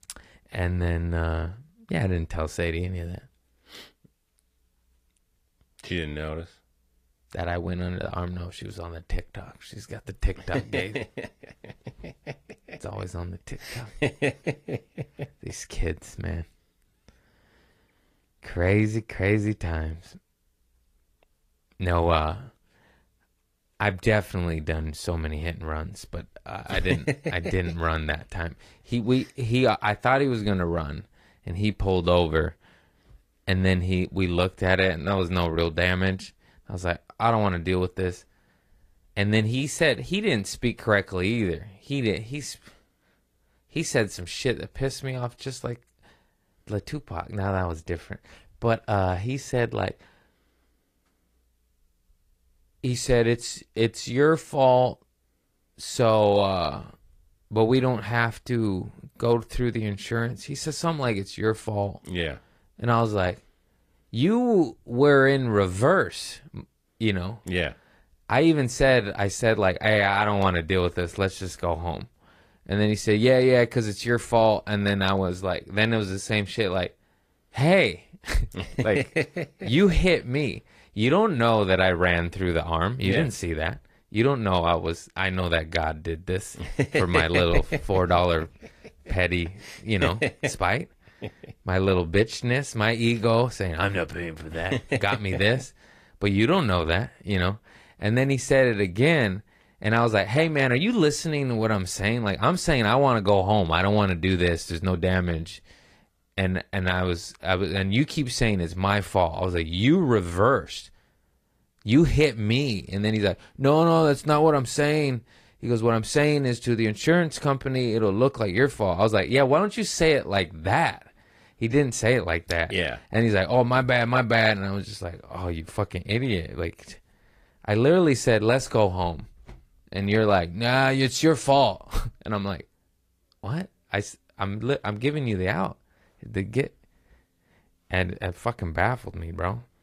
and then uh yeah i didn't tell sadie any of that she didn't notice that i went under the arm no she was on the tiktok she's got the tiktok baby it's always on the tiktok these kids man crazy crazy times no uh I've definitely done so many hit and runs, but uh, I didn't. I didn't run that time. He we he. I thought he was gonna run, and he pulled over, and then he we looked at it, and there was no real damage. I was like, I don't want to deal with this. And then he said he didn't speak correctly either. He did he, he said some shit that pissed me off, just like La Tupac. Now that was different. But uh, he said like he said it's it's your fault so uh, but we don't have to go through the insurance he said something like it's your fault yeah and i was like you were in reverse you know yeah i even said i said like hey i don't want to deal with this let's just go home and then he said yeah yeah cuz it's your fault and then i was like then it was the same shit like hey like you hit me you don't know that I ran through the arm. You yeah. didn't see that. You don't know I was, I know that God did this for my little $4 petty, you know, spite, my little bitchness, my ego saying, I'm not paying for that, got me this. But you don't know that, you know? And then he said it again. And I was like, hey, man, are you listening to what I'm saying? Like, I'm saying, I want to go home. I don't want to do this. There's no damage. And and I was I was and you keep saying it's my fault. I was like, you reversed, you hit me. And then he's like, no, no, that's not what I'm saying. He goes, what I'm saying is to the insurance company, it'll look like your fault. I was like, yeah, why don't you say it like that? He didn't say it like that. Yeah. And he's like, oh my bad, my bad. And I was just like, oh, you fucking idiot. Like, I literally said, let's go home. And you're like, nah, it's your fault. and I'm like, what? I I'm li- I'm giving you the out get, and it fucking baffled me, bro.